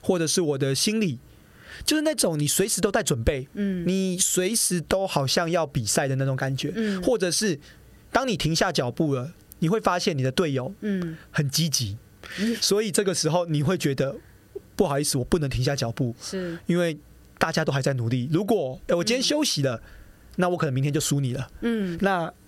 或者是我的心理。就是那种你随时都在准备，嗯，你随时都好像要比赛的那种感觉、嗯，或者是当你停下脚步了，你会发现你的队友，嗯，很积极，所以这个时候你会觉得、嗯、不好意思，我不能停下脚步，是因为大家都还在努力。如果、欸、我今天休息了、嗯，那我可能明天就输你了，嗯，那